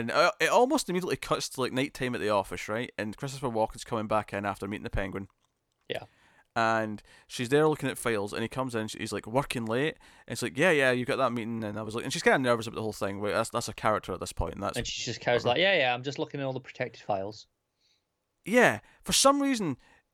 uh, it almost immediately cuts to like nighttime at the office, right? And Christopher Walken's coming back in after meeting the Penguin. Yeah. And she's there looking at files, and he comes in. he's like working late, and it's like, "Yeah, yeah, you got that meeting." And I was like, and she's kind of nervous about the whole thing. Wait, that's that's a character at this point, point. that's. And she's just goes like, "Yeah, yeah, I'm just looking at all the protected files." Yeah, for some reason,